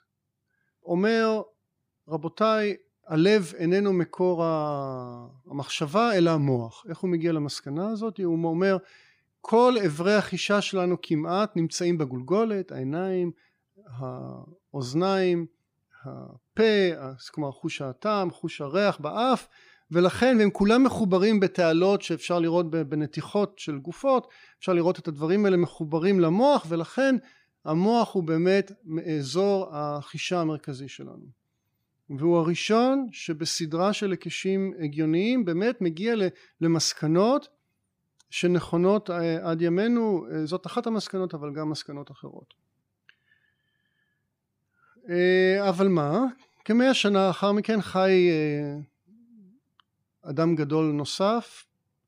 אומר רבותיי הלב איננו מקור המחשבה אלא המוח איך הוא מגיע למסקנה הזאת הוא אומר כל אברי החישה שלנו כמעט נמצאים בגולגולת העיניים האוזניים הפה כלומר חוש הטעם חוש הריח באף ולכן הם כולם מחוברים בתעלות שאפשר לראות בנתיחות של גופות אפשר לראות את הדברים האלה מחוברים למוח ולכן המוח הוא באמת מאזור החישה המרכזי שלנו והוא הראשון שבסדרה של הקשים הגיוניים באמת מגיע למסקנות שנכונות עד ימינו זאת אחת המסקנות אבל גם מסקנות אחרות אבל מה כמאה שנה אחר מכן חי אדם גדול נוסף